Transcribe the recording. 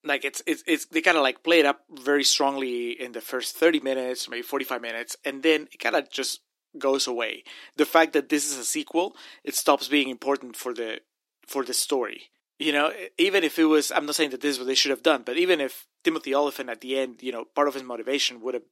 like it's, it's, it's they kind of like play it up very strongly in the first thirty minutes, maybe forty five minutes, and then it kind of just goes away. The fact that this is a sequel, it stops being important for the for the story. You know, even if it was, I'm not saying that this is what they should have done, but even if Timothy Oliphant at the end, you know, part of his motivation would have